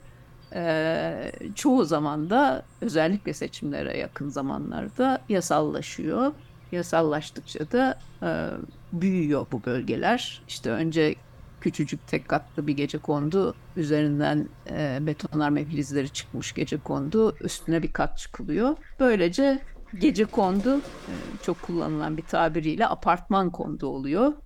E, ...çoğu zaman da özellikle seçimlere yakın zamanlarda yasallaşıyor. Yasallaştıkça da e, büyüyor bu bölgeler. işte önce... Küçücük tek katlı bir gece kondu, üzerinden e, betonlar mevilizleri çıkmış gece kondu, üstüne bir kat çıkılıyor. Böylece gece kondu e, çok kullanılan bir tabiriyle apartman kondu oluyor.